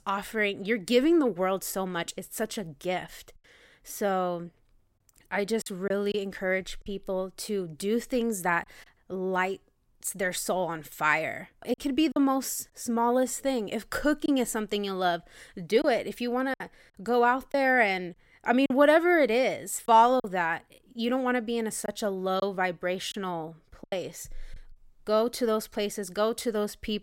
offering, you're giving the world so much. It's such a gift. So, I just really encourage people to do things that light their soul on fire. It could be the most smallest thing. If cooking is something you love, do it. If you want to go out there and, I mean, whatever it is, follow that. You don't want to be in a, such a low vibrational place. Go to those places, go to those